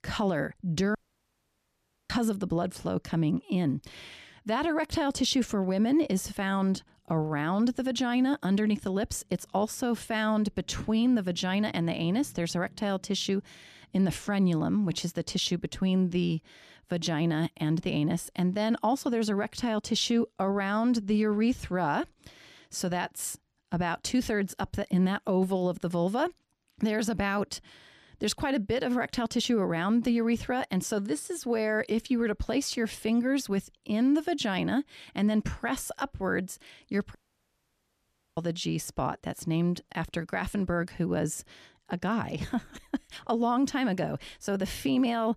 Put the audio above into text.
color during because of the blood flow coming in. That erectile tissue for women is found. Around the vagina, underneath the lips. It's also found between the vagina and the anus. There's erectile tissue in the frenulum, which is the tissue between the vagina and the anus. And then also there's erectile tissue around the urethra. So that's about two thirds up the, in that oval of the vulva. There's about there's quite a bit of erectile tissue around the urethra. And so, this is where if you were to place your fingers within the vagina and then press upwards, you're pressing call the G spot. That's named after Graffenberg, who was a guy a long time ago. So, the female